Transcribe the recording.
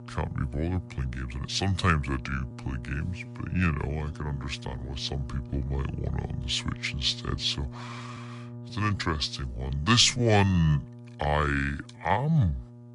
can't be bothered playing games on it. Sometimes I do play games, but you know, I can understand why some people might want it on the Switch instead. So, it's an interesting one. This one I am